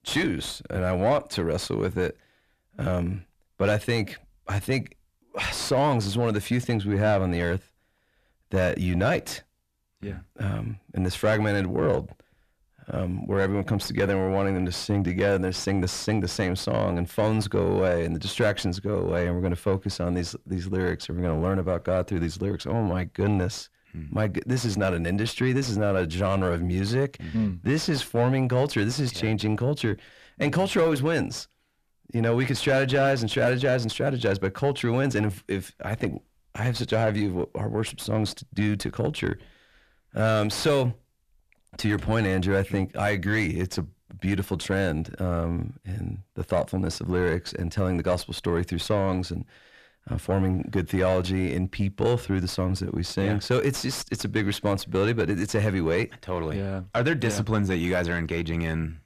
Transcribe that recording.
choose and I want to wrestle with it. Mm-hmm. Um, but I think I think songs is one of the few things we have on the earth that unite. Yeah, um, in this fragmented world, um, where everyone comes together and we're wanting them to sing together and they're sing the sing the same song, and phones go away and the distractions go away, and we're going to focus on these these lyrics and we're going to learn about God through these lyrics. Oh my goodness, hmm. my this is not an industry. This is not a genre of music. Hmm. This is forming culture. This is yeah. changing culture, and culture always wins. You know, we could strategize and strategize and strategize, but culture wins. And if if I think I have such a high view of what our worship songs to do to culture. Um, so, to your point, Andrew, I think I agree. It's a beautiful trend, and um, the thoughtfulness of lyrics and telling the gospel story through songs and uh, forming good theology in people through the songs that we sing. Yeah. So it's just it's a big responsibility, but it, it's a heavy weight. Totally. Yeah. Are there disciplines yeah. that you guys are engaging in